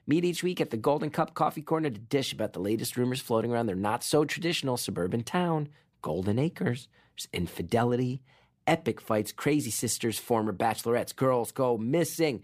meet each week at the Golden Cup Coffee Corner to dish about the latest rumors floating around their not so traditional suburban town, Golden Acres, There's infidelity. Epic fights, crazy sisters, former bachelorettes, girls go missing.